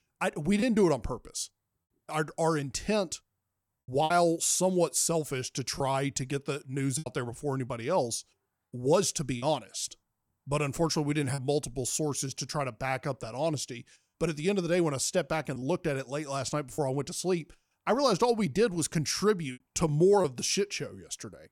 I, we didn't do it on purpose. Our, our intent, while somewhat selfish to try to get the news out there before anybody else, was to be honest. But unfortunately, we didn't have multiple sources to try to back up that honesty. But at the end of the day, when I stepped back and looked at it late last night before I went to sleep, I realized all we did was contribute to more of the shit show yesterday.